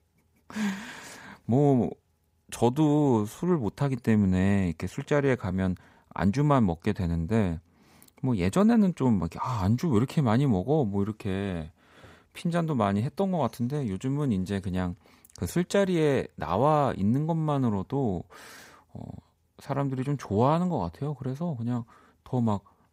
뭐 저도 술을 못하기 때문에 이렇게 술자리에 가면 안주만 먹게 되는데. 뭐, 예전에는 좀, 막, 아 안주 왜 이렇게 많이 먹어? 뭐, 이렇게, 핀잔도 많이 했던 것 같은데, 요즘은 이제 그냥, 그 술자리에 나와 있는 것만으로도, 어, 사람들이 좀 좋아하는 것 같아요. 그래서 그냥, 더 막,